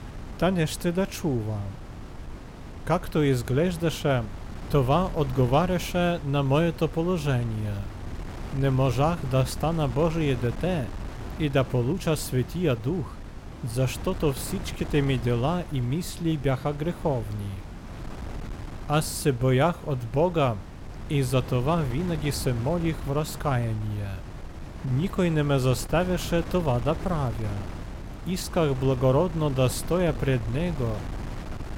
та не ще да чува. Как то изглеждаше, това отговаряше на моєто положение. Не можах да стана Божие дете, і да получа святія дух, за що то всічкі темі дела і мислі бяха греховні. Аз се боях от Бога, і за това винаги се моліх в розкаяння. Нікой не ме заставяше това да правя, ісках благородно да стоя пред Него,